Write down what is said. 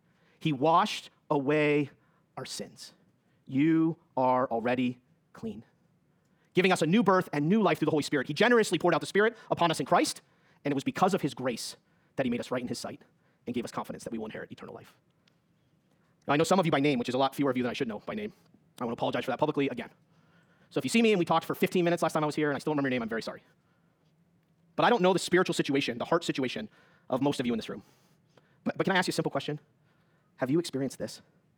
He washed away our sins. You are already clean, giving us a new birth and new life through the Holy Spirit. He generously poured out the Spirit upon us in Christ, and it was because of His grace that He made us right in His sight. And gave us confidence that we will inherit eternal life. Now, I know some of you by name, which is a lot fewer of you than I should know by name. I want to apologize for that publicly again. So if you see me and we talked for 15 minutes last time I was here and I still don't remember your name, I'm very sorry. But I don't know the spiritual situation, the heart situation of most of you in this room. But, but can I ask you a simple question? Have you experienced this?